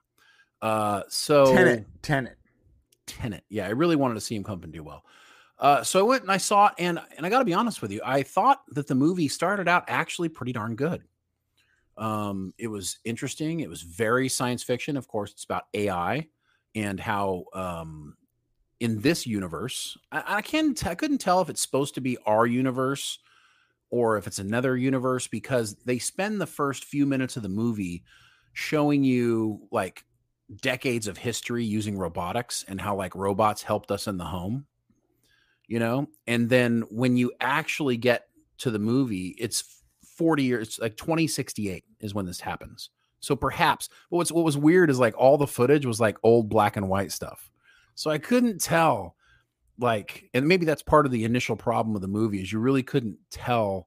Uh, so Tenet. Tenet. Tenet. Yeah, I really wanted to see him come up and do well. Uh, so I went and I saw it. And, and I got to be honest with you. I thought that the movie started out actually pretty darn good. Um, It was interesting. It was very science fiction. Of course, it's about AI and how um, – in this universe, I, I can't—I couldn't tell if it's supposed to be our universe or if it's another universe because they spend the first few minutes of the movie showing you like decades of history using robotics and how like robots helped us in the home, you know? And then when you actually get to the movie, it's 40 years, it's like 2068 is when this happens. So perhaps, but what's what was weird is like all the footage was like old black and white stuff. So I couldn't tell, like, and maybe that's part of the initial problem of the movie is you really couldn't tell.